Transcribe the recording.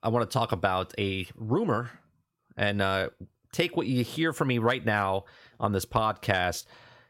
I want to talk about a rumor and uh, take what you hear from me right now on this podcast